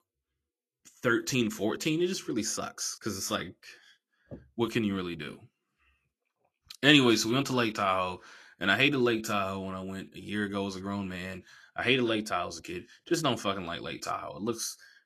13, 14. It just really sucks because it's like, what can you really do? Anyway, so we went to Lake Tahoe and I hated Lake Tahoe when I went a year ago as a grown man. I hated Lake Tahoe as a kid. Just don't fucking like Lake Tahoe. It looks